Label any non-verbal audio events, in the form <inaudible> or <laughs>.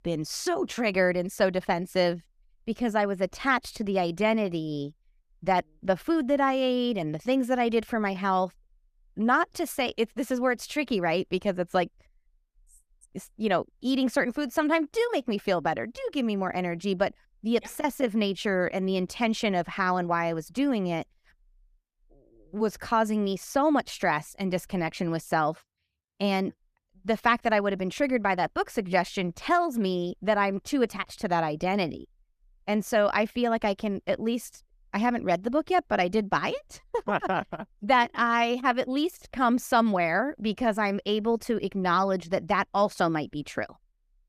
been so triggered and so defensive because I was attached to the identity that the food that I ate and the things that I did for my health. Not to say it's this is where it's tricky, right? Because it's like, you know, eating certain foods sometimes do make me feel better, do give me more energy, but the obsessive nature and the intention of how and why I was doing it was causing me so much stress and disconnection with self. And the fact that I would have been triggered by that book suggestion tells me that I'm too attached to that identity. And so I feel like I can at least. I haven't read the book yet but I did buy it <laughs> <laughs> that I have at least come somewhere because I'm able to acknowledge that that also might be true